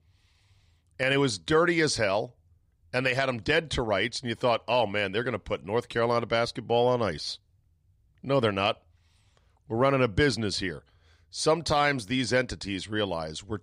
And it was dirty as hell. And they had them dead to rights, and you thought, oh man, they're going to put North Carolina basketball on ice. No, they're not. We're running a business here. Sometimes these entities realize we're